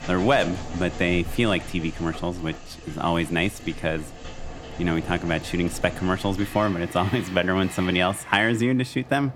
They're web, but they feel like TV commercials, which is always nice because, you know, we talk about shooting spec commercials before, but it's always better when somebody else hires you to shoot them